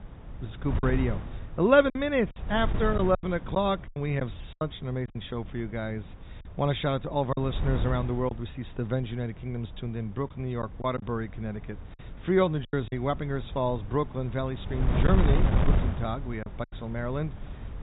scoop radio 11 minutes after 11 o'clock and we have such an amazing show for you guys want to shout out to all of our listeners around the world we see Steven, united kingdom's tuned in brooklyn new york waterbury connecticut Freehold, new jersey wappingers falls brooklyn valley stream germany a guten tag we have pikesville maryland